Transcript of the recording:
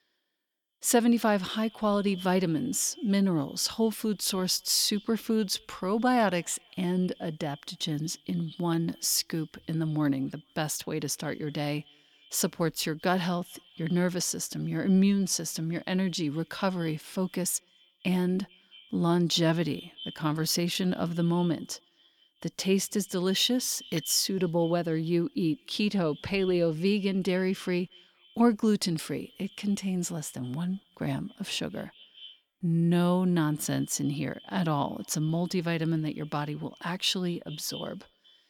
75 high quality vitamins, minerals, whole food sourced superfoods, probiotics, and adaptogens in one scoop in the morning. The best way to start your day supports your gut health, your nervous system, your immune system, your energy, recovery, focus. And longevity, the conversation of the moment. The taste is delicious. It's suitable whether you eat keto, paleo, vegan, dairy free, or gluten free. It contains less than one gram of sugar. No nonsense in here at all. It's a multivitamin that your body will actually absorb.